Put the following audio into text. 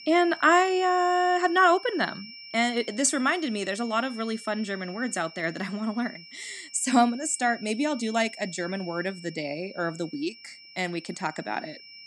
And I uh, have not opened them, and it, this reminded me there's a lot of really fun German words out there that I want to learn. So I'm gonna start. Maybe I'll do like a German word of the day or of the week, and we can talk about it